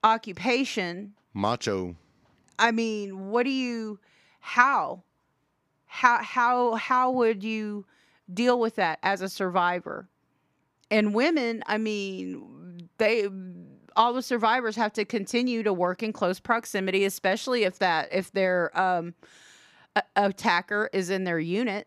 occupation, macho I mean, what do you how? How, how how would you deal with that as a survivor and women? I mean, they all the survivors have to continue to work in close proximity, especially if that if their um, a- attacker is in their unit